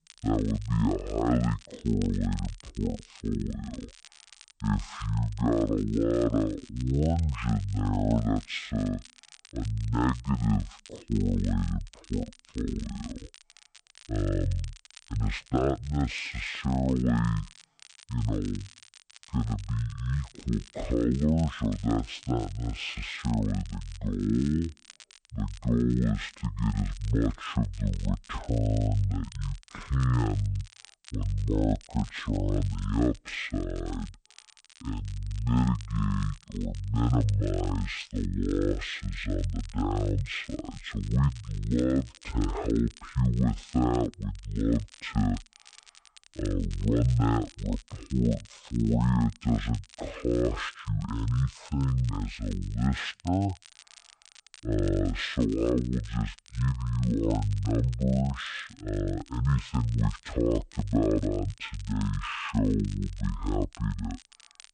That would be a highly correlated portfolio. If you got a lot of orange in there, that's a, a negative correlated portfolio. Um, and it's not necessarily you know, going to be equal colors, or that's not necessarily the goal. The goal is to get as much of the return that you can when markets are on the upside and mitigate or minimize the losses on the downside. So we'd love to help you with that. We'd love to. Uh, run that report for you. It doesn't cost you anything as a listener. Uh, so I will just give you our numbers. Uh, anything we've talked about on today's show, we'll be happy to